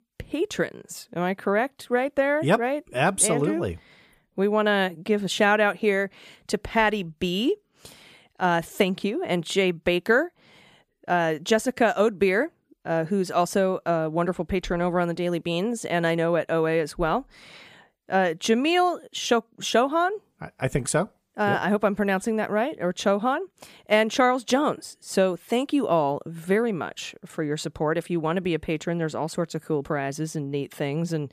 patrons am i correct right there yep right absolutely Andrew? we want to give a shout out here to patty b uh, thank you and jay baker uh, jessica o'debeer uh, who's also a wonderful patron over on the daily beans and i know at oa as well uh, Jamil Sh- Shohan? I-, I think so. Yep. Uh, I hope I'm pronouncing that right. Or Chohan. And Charles Jones. So, thank you all very much for your support. If you want to be a patron, there's all sorts of cool prizes and neat things and